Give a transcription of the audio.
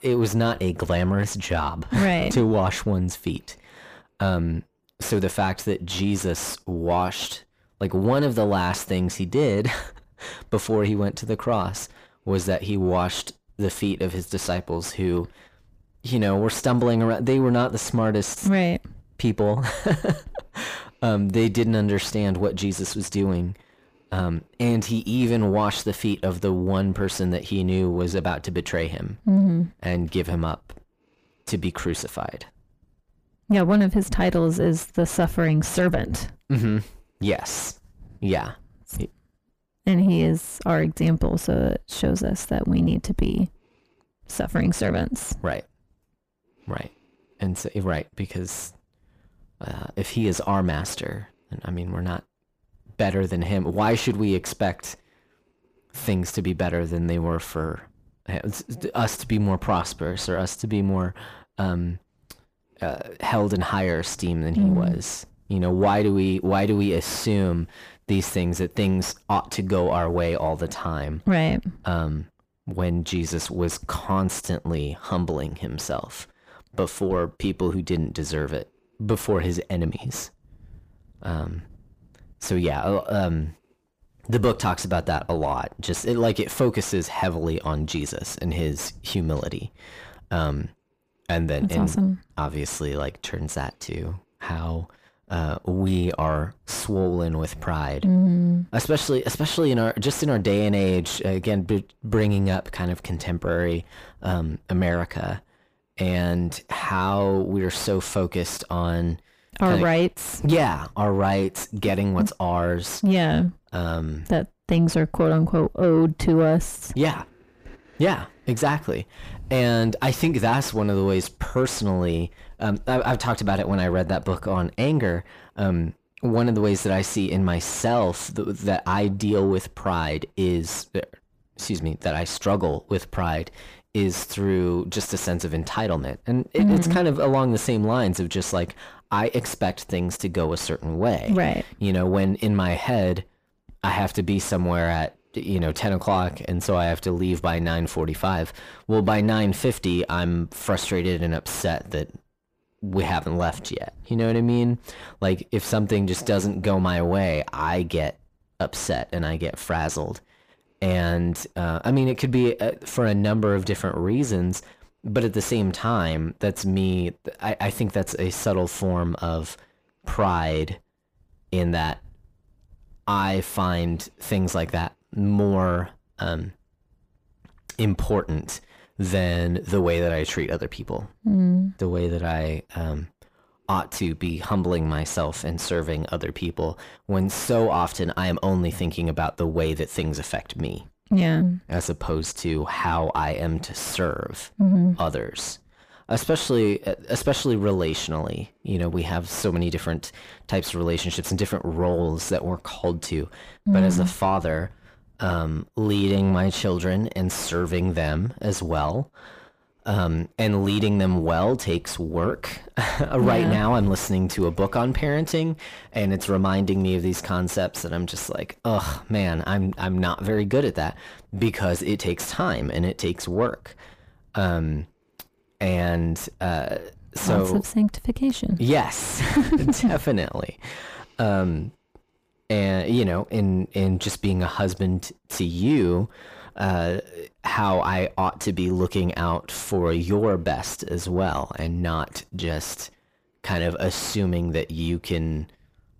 it was not a glamorous job right to wash one's feet um so, the fact that Jesus washed, like one of the last things he did before he went to the cross, was that he washed the feet of his disciples who, you know, were stumbling around. They were not the smartest right. people. um, they didn't understand what Jesus was doing. Um, and he even washed the feet of the one person that he knew was about to betray him mm-hmm. and give him up to be crucified. Yeah, one of his titles is the suffering servant. Mm-hmm. Yes, yeah, and he is our example, so it shows us that we need to be suffering servants. Right, right, and so right because uh, if he is our master, and I mean we're not better than him, why should we expect things to be better than they were for him? us to be more prosperous or us to be more. Um, uh, held in higher esteem than he mm-hmm. was you know why do we why do we assume these things that things ought to go our way all the time right um when jesus was constantly humbling himself before people who didn't deserve it before his enemies um so yeah um the book talks about that a lot just it, like it focuses heavily on jesus and his humility um and then in, awesome. obviously like turns that to how uh, we are swollen with pride mm-hmm. especially especially in our just in our day and age again b- bringing up kind of contemporary um, america and how we are so focused on our of, rights yeah our rights getting what's ours yeah um, that things are quote unquote owed to us yeah yeah exactly and I think that's one of the ways personally, um, I, I've talked about it when I read that book on anger. Um, one of the ways that I see in myself that, that I deal with pride is, excuse me, that I struggle with pride is through just a sense of entitlement. And it, mm-hmm. it's kind of along the same lines of just like, I expect things to go a certain way. Right. You know, when in my head, I have to be somewhere at, you know, ten o'clock, and so I have to leave by nine forty-five. Well, by nine fifty, I'm frustrated and upset that we haven't left yet. You know what I mean? Like, if something just doesn't go my way, I get upset and I get frazzled. And uh, I mean, it could be for a number of different reasons, but at the same time, that's me. I I think that's a subtle form of pride, in that I find things like that. More um, important than the way that I treat other people. Mm-hmm. the way that I um, ought to be humbling myself and serving other people, when so often I am only thinking about the way that things affect me, yeah, as opposed to how I am to serve mm-hmm. others. especially, especially relationally, you know, we have so many different types of relationships and different roles that we're called to. Mm-hmm. But as a father, um, leading my children and serving them as well, um, and leading them well takes work. right yeah. now, I'm listening to a book on parenting, and it's reminding me of these concepts that I'm just like, oh man, I'm I'm not very good at that because it takes time and it takes work. Um, and uh, Lots so, of sanctification, yes, definitely. um, and you know in in just being a husband to you uh how i ought to be looking out for your best as well and not just kind of assuming that you can